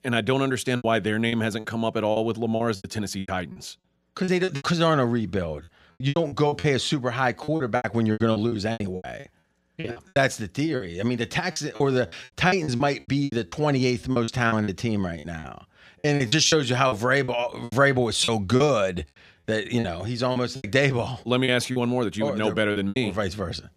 And I don't understand why their name hasn't come up at all with Lamar is the Tennessee Titans. Cause they don't because they, they're on a rebuild. You don't go pay a super high quarterback when you're gonna lose anyway. Yeah. That's the theory. I mean, the Texas, or the Titans might be the 28th most talented team right now. And it just shows you how Vrabel Vrabel was so good that, you know, he's almost like Dayball. Let me ask you one more that you would or know better than me. Or vice versa.